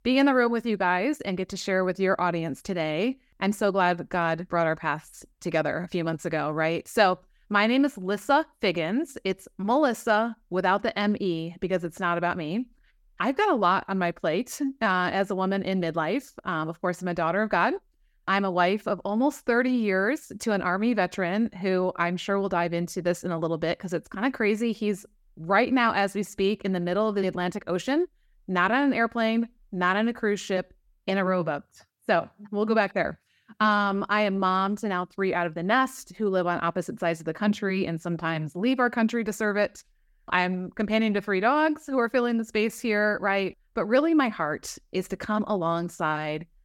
be in the room with you guys and get to share with your audience today i'm so glad god brought our paths together a few months ago right so my name is Lissa Figgins. It's Melissa without the M E because it's not about me. I've got a lot on my plate uh, as a woman in midlife. Um, of course, I'm a daughter of God. I'm a wife of almost 30 years to an Army veteran who I'm sure will dive into this in a little bit because it's kind of crazy. He's right now, as we speak, in the middle of the Atlantic Ocean, not on an airplane, not on a cruise ship, in a rowboat. So we'll go back there. Um, I am mom to now three out of the nest who live on opposite sides of the country and sometimes leave our country to serve it. I'm companion to three dogs who are filling the space here, right? But really, my heart is to come alongside,